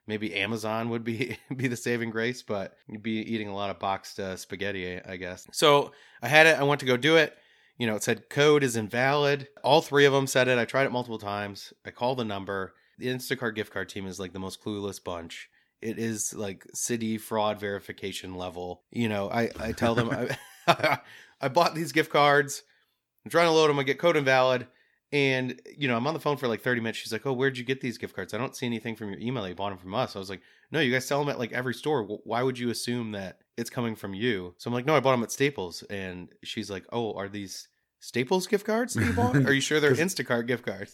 Maybe Amazon would be be the saving grace, but you'd be eating a lot of boxed uh, spaghetti, I guess. So I had it. I went to go do it. You know, it said code is invalid. All three of them said it. I tried it multiple times. I called the number. The Instacart gift card team is like the most clueless bunch. It is like city fraud verification level. You know, I, I tell them, I, I bought these gift cards. I'm trying to load them. I get code invalid. And, you know, I'm on the phone for like 30 minutes. She's like, oh, where'd you get these gift cards? I don't see anything from your email. They you bought them from us. So I was like, no, you guys sell them at like every store. Why would you assume that it's coming from you? So I'm like, no, I bought them at Staples. And she's like, oh, are these Staples gift cards? That you bought? Are you sure they're Instacart gift